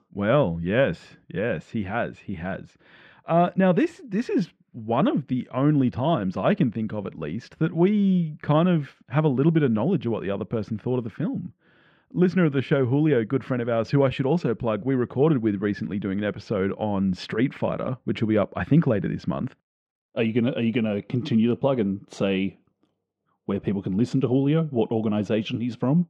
Well, yes, yes, he has. He has. Uh, now this this is one of the only times i can think of at least that we kind of have a little bit of knowledge of what the other person thought of the film listener of the show julio good friend of ours who i should also plug we recorded with recently doing an episode on street fighter which will be up i think later this month are you going to continue the plug and say where people can listen to julio what organization he's from